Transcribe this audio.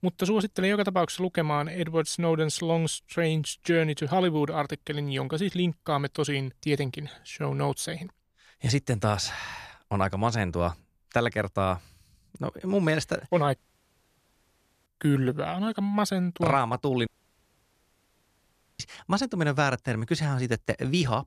mutta suosittelen joka tapauksessa lukemaan Edward Snowdens Long Strange Journey to Hollywood-artikkelin, jonka siis linkkaamme tosin tietenkin show notes Ja sitten taas on aika masentua tällä kertaa No, mun mielestä... On aika kylvää, on aika masentua. Raamatullinen siis masentuminen on väärä termi. Kysehän on siitä, että viha,